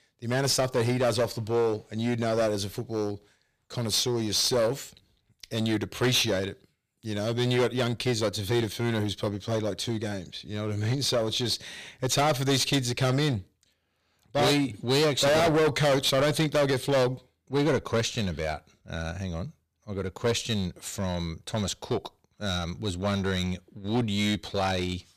the amount of stuff that he does off the ball, and you'd know that as a football connoisseur yourself, and you'd appreciate it. You know, but then you've got young kids like Tevita Funa, who's probably played like two games. You know what I mean? So it's just, it's hard for these kids to come in. But we, we actually. They are a, well coached. So I don't think they'll get flogged. We've got a question about, uh, hang on, I've got a question from Thomas Cook. Um, was wondering, would you play